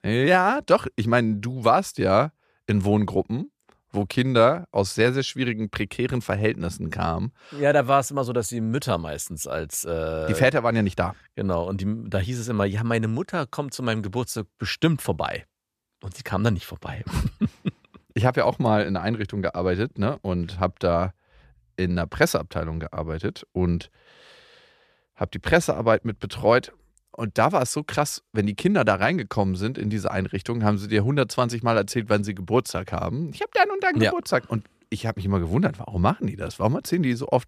Ja, doch. Ich meine, du warst ja in Wohngruppen, wo Kinder aus sehr, sehr schwierigen, prekären Verhältnissen kamen. Ja, da war es immer so, dass die Mütter meistens als... Äh, die Väter waren ja nicht da. Genau. Und die, da hieß es immer, ja, meine Mutter kommt zu meinem Geburtstag bestimmt vorbei. Und sie kam dann nicht vorbei. Ich habe ja auch mal in einer Einrichtung gearbeitet ne, und habe da in der Presseabteilung gearbeitet und habe die Pressearbeit mit betreut. Und da war es so krass, wenn die Kinder da reingekommen sind in diese Einrichtung, haben sie dir 120 Mal erzählt, wann sie Geburtstag haben. Ich habe dann und dann Geburtstag. Ja. Und ich habe mich immer gewundert, warum machen die das? Warum erzählen die so